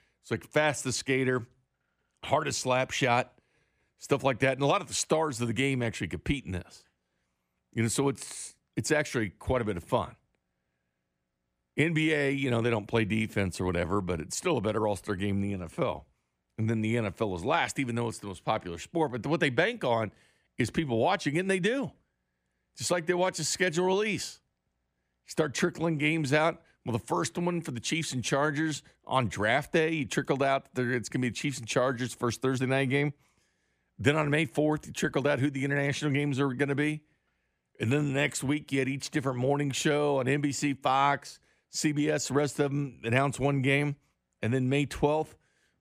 It's like fastest skater, hardest slap shot. Stuff like that, and a lot of the stars of the game actually compete in this. You know, so it's it's actually quite a bit of fun. NBA, you know, they don't play defense or whatever, but it's still a better all star game in the NFL, and then the NFL is last, even though it's the most popular sport. But the, what they bank on is people watching, it, and they do, just like they watch a schedule release. You start trickling games out. Well, the first one for the Chiefs and Chargers on draft day, you trickled out. There, it's going to be the Chiefs and Chargers first Thursday night game then on may 4th you trickled out who the international games were going to be and then the next week you had each different morning show on nbc fox cbs the rest of them announced one game and then may 12th